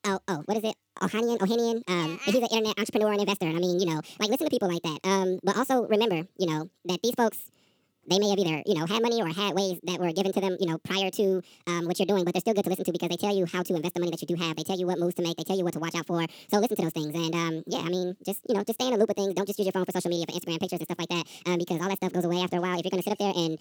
oh, oh, what is it? Ohanian, oh, Ohanian. Um, yeah, uh- but he's an internet entrepreneur and investor. And I mean, you know, like listen to people like that. Um, but also remember, you know, that these folks, they may have either you know had money or had ways that were given to them, you know, prior to. Um, what you're doing, but they're still good to listen to because they tell you how to invest the money that you do have. They tell you what moves to make. They tell you what to watch out for. So listen to those things. And um, yeah, I mean, just you know, just stay in a loop of things. Don't just use your phone for social media for Instagram pictures and stuff like that, um, because all that stuff goes away after a while. If you're gonna sit up there and